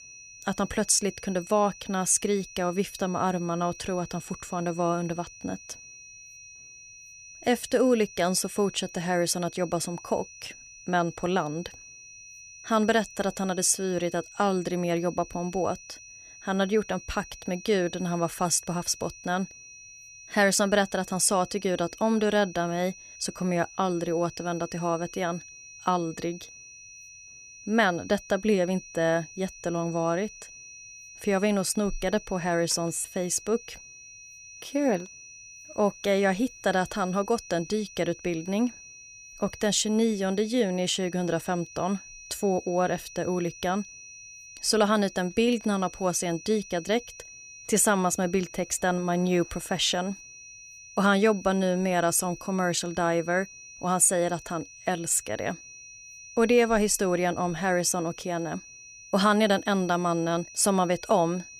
Att han plötsligt kunde vakna, skrika och vifta med armarna och tro att han fortfarande var under vattnet. Efter olyckan så fortsatte Harrison att jobba som kock, men på land. Han berättade att han hade svurit att aldrig mer jobba på en båt. Han hade gjort en pakt med Gud när han var fast på havsbottnen. Harrison berättade att han sa till Gud att om du räddar mig så kommer jag aldrig återvända till havet igen. Aldrig. Men detta blev inte jättelångvarigt för jag var inne och snokade på Harrisons Facebook. Kul. Cool. Och Jag hittade att han har gått en dykarutbildning. Och Den 29 juni 2015, två år efter olyckan så la han ut en bild när han har på sig en dykardräkt tillsammans med bildtexten My new profession. Och Han jobbar nu mera som commercial diver och han säger att han älskar det. Och Det var historien om Harrison och Kene. Och Han är den enda mannen som man vet om